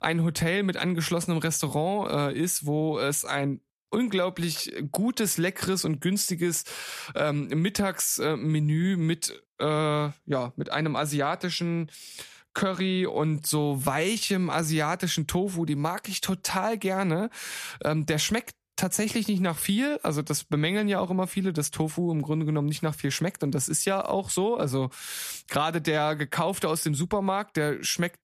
ein Hotel mit angeschlossenem Restaurant äh, ist, wo es ein unglaublich gutes, leckeres und günstiges ähm, Mittagsmenü äh, mit, äh, ja, mit einem asiatischen Curry und so weichem asiatischen Tofu, die mag ich total gerne, ähm, der schmeckt Tatsächlich nicht nach viel. Also, das bemängeln ja auch immer viele, dass Tofu im Grunde genommen nicht nach viel schmeckt. Und das ist ja auch so. Also gerade der Gekaufte aus dem Supermarkt, der schmeckt